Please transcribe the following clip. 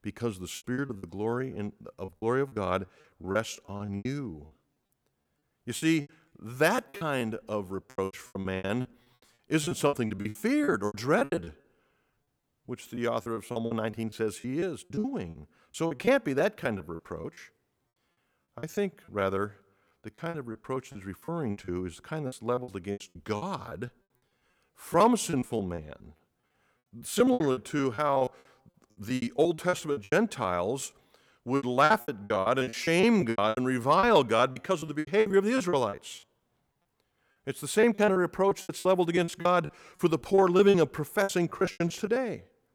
because the spirit of the glory and of glory of God rests on you. You see, that kind of reproach from man isn't something to be feared or dreaded, which the author of Psalm one nineteen says he is doing. So it can't be that kind of reproach. I think rather the kind of reproach that he's referring to is the kind that's leveled against God. From sinful man, similarly to how the Old Testament Gentiles would laugh at God and shame God and revile God because of the behavior of the Israelites. It's the same kind of reproach that's leveled against God for the poor living of professing Christians today.